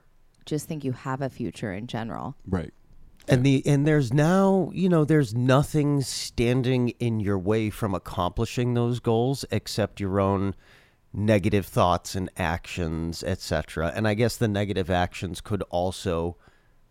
just think you have a future in general. Right. And the and there's now you know there's nothing standing in your way from accomplishing those goals except your own negative thoughts and actions, etc. And I guess the negative actions could also.